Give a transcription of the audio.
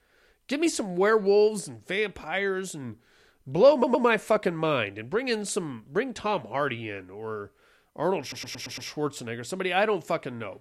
Give me some werewolves and vampires and blow my fucking mind and bring in some bring Tom Hardy in or Arnold Schwarzenegger, somebody I don't fucking know.